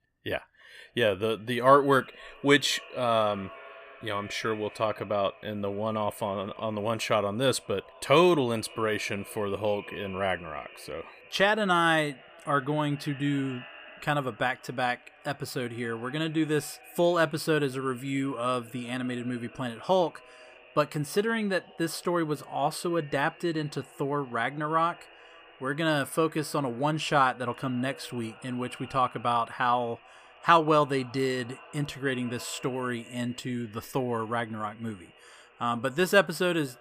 yeah yeah, the the artwork which um, you know I'm sure we'll talk about in the one-off on, on the one shot on this but total inspiration for the Hulk in Ragnarok. So, Chad and I are going to do kind of a back-to-back episode here. We're going to do this full episode as a review of the animated movie Planet Hulk, but considering that this story was also adapted into Thor Ragnarok, we're going to focus on a one-shot that'll come next week in which we talk about how how well they did integrating this story into the thor ragnarok movie um, but this episode is